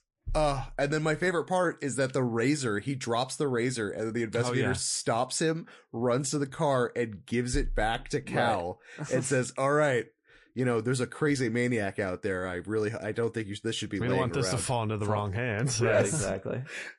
Uh, and then my favorite part is that the razor he drops the razor and the investigator oh, yeah. stops him runs to the car and gives it back to Cal yeah. and says all right you know there's a crazy maniac out there i really i don't think you, this should be we laying around we want this around. to fall into the For, wrong hands yes. right, exactly